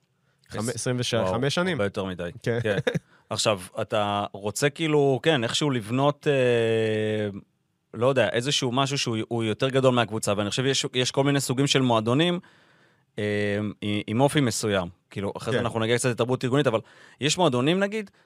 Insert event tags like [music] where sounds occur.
25, 25 וואו, שנים. לא יותר מדי. Okay. [laughs] כן. עכשיו, אתה רוצה כאילו, כן, איכשהו לבנות, אה, לא יודע, איזשהו משהו שהוא יותר גדול מהקבוצה, ואני חושב שיש כל מיני סוגים של מועדונים אה, עם, עם אופי מסוים. כאילו, אחרי כן. זה אנחנו נגיע קצת לתרבות ארגונית, אבל יש מועדונים נגיד,